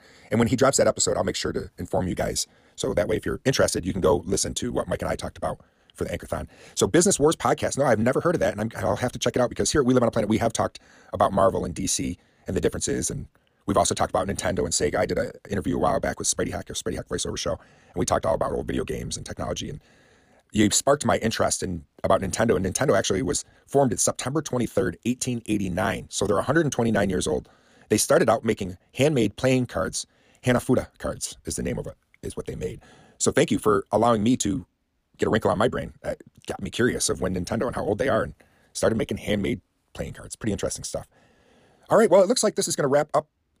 And when he drops that episode, I'll make sure to inform you guys. So that way if you're interested, you can go listen to what Mike and I talked about for the anchor thon. So business wars podcast. No, I've never heard of that. And i I'll have to check it out because here at we live on a planet. We have talked about Marvel and DC and the differences. And we've also talked about Nintendo and Sega. I did a interview a while back with Spidey hacker, Spidey hack voiceover show. And we talked all about old video games and technology. And you sparked my interest in about Nintendo and Nintendo actually was Formed it September 23rd, 1889. So they're 129 years old. They started out making handmade playing cards. Hanafuda cards is the name of it, is what they made. So thank you for allowing me to get a wrinkle on my brain. It got me curious of when Nintendo and how old they are and started making handmade playing cards. Pretty interesting stuff. All right, well, it looks like this is going to wrap up